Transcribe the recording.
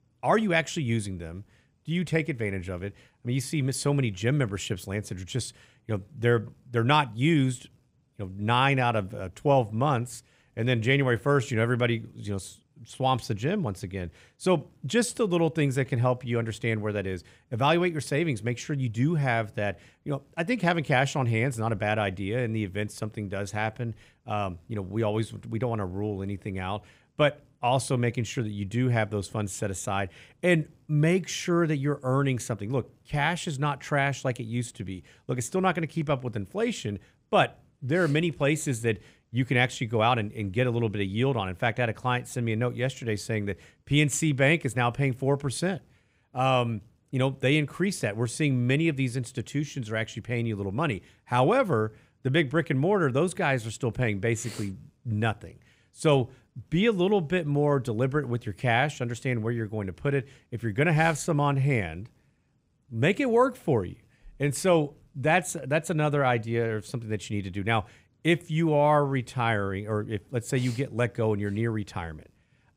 are you actually using them do you take advantage of it i mean you see so many gym memberships Lance, that are just you know they're they're not used you know nine out of 12 months and then january 1st you know everybody you know swamps the gym once again so just the little things that can help you understand where that is evaluate your savings make sure you do have that you know i think having cash on hand is not a bad idea in the event something does happen um, you know we always we don't want to rule anything out but also making sure that you do have those funds set aside and make sure that you're earning something look cash is not trash like it used to be look it's still not going to keep up with inflation but there are many places that you can actually go out and, and get a little bit of yield on in fact i had a client send me a note yesterday saying that pnc bank is now paying 4% um, you know they increase that we're seeing many of these institutions are actually paying you a little money however the big brick and mortar those guys are still paying basically nothing so be a little bit more deliberate with your cash understand where you're going to put it if you're going to have some on hand make it work for you and so that's that's another idea or something that you need to do now if you are retiring or if let's say you get let go and you're near retirement